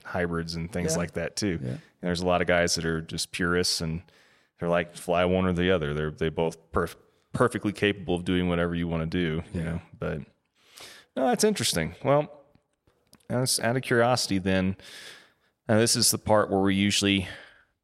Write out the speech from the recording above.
hybrids and things yeah. like that, too. Yeah. And there's a lot of guys that are just purists and they're like, fly one or the other. They're they both perf- perfectly capable of doing whatever you want to do, yeah. you know. But no, that's interesting. Well, that's out of curiosity, then. Now, this is the part where we usually,